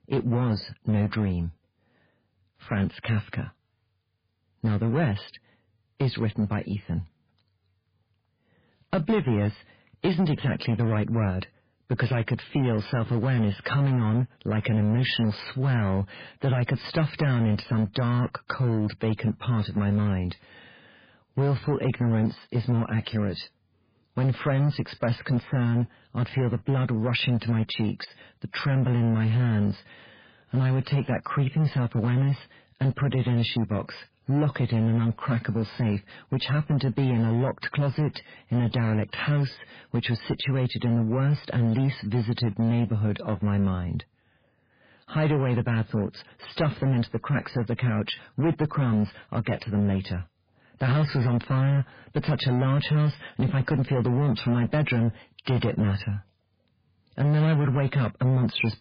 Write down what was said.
It was no dream. Franz Kafka. Now, the rest is written by Ethan. Oblivious isn't exactly the right word. Because I could feel self awareness coming on like an emotional swell that I could stuff down into some dark, cold, vacant part of my mind. Willful ignorance is more accurate. When friends express concern, I'd feel the blood rushing to my cheeks, the tremble in my hands, and I would take that creeping self awareness and put it in a shoebox. Lock it in an uncrackable safe, which happened to be in a locked closet in a derelict house, which was situated in the worst and least visited neighborhood of my mind. Hide away the bad thoughts, stuff them into the cracks of the couch with the crumbs. I'll get to them later. The house was on fire, but such a large house, and if I couldn't feel the warmth from my bedroom, did it matter? And then I would wake up a monstrous